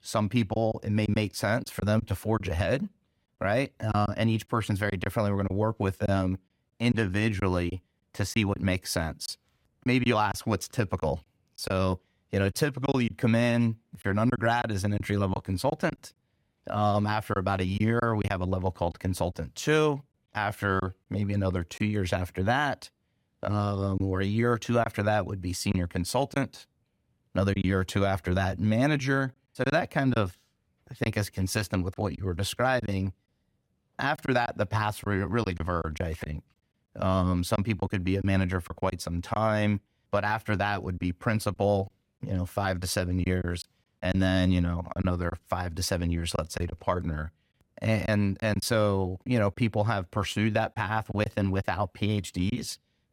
some people, it may make sense for them to forge ahead. Right. Uh, and each person's is very differently. We're going to work with them individually to see what makes sense. Maybe you'll ask what's typical. So, you know, typical, you'd come in if you're an undergrad as an entry level consultant. Um, after about a year, we have a level called consultant two. After maybe another two years after that, um, or a year or two after that would be senior consultant. Another year or two after that, manager. So that kind of I think is consistent with what you were describing. After that, the paths really diverge. I think um, some people could be a manager for quite some time, but after that would be principal—you know, five to seven years—and then you know another five to seven years, let's say, to partner. And and so you know, people have pursued that path with and without PhDs.